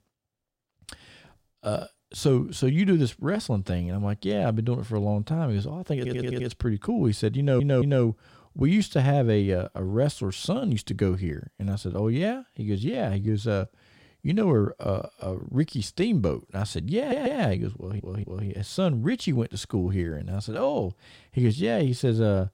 uh so so you do this wrestling thing and i'm like yeah i've been doing it for a long time he goes oh i think it's pretty cool he said you know we used to have a a wrestler's son used to go here and i said oh yeah he goes yeah he goes uh you know a a uh, uh, ricky steamboat and i said yeah he goes well his son richie went to school here and i said oh he goes yeah he says uh